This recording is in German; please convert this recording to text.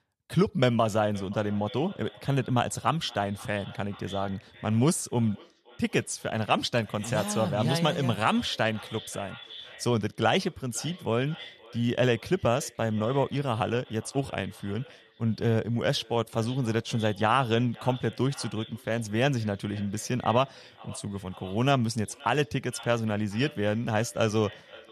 Clubmember sein, so unter dem Motto. Ich kann das immer als Rammstein-Fan kann ich dir sagen. Man muss, um Tickets für ein Rammstein-Konzert ja, zu erwerben, ja, muss man ja. im Rammstein-Club sein. So, und das gleiche Prinzip wollen die LA Clippers beim Neubau ihrer Halle jetzt auch einführen. Und äh, im US-Sport versuchen sie das schon seit Jahren komplett durchzudrücken. Fans wehren sich natürlich ein bisschen, aber im Zuge von Corona müssen jetzt alle Tickets personalisiert werden. Heißt also,